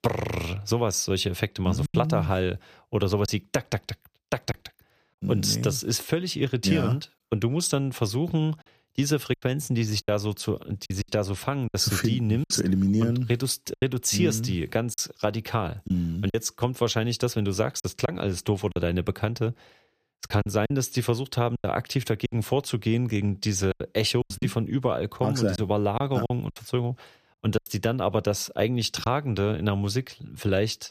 brrrr, sowas, solche Effekte mal mhm. so flatterhall oder sowas wie tak, tak tak tak tak tak und nee. das ist völlig irritierend ja. und du musst dann versuchen diese Frequenzen, die sich da so zu, die sich da so fangen, dass zu du viel die nimmst, zu eliminieren. Und reduzt, reduzierst mhm. die ganz radikal. Mhm. Und jetzt kommt wahrscheinlich das, wenn du sagst, das klang alles doof oder deine Bekannte. Es kann sein, dass die versucht haben, da aktiv dagegen vorzugehen, gegen diese Echos, mhm. die von überall kommen Anzeigen. und diese Überlagerung ja. und Verzögerung. Und dass die dann aber das eigentlich Tragende in der Musik vielleicht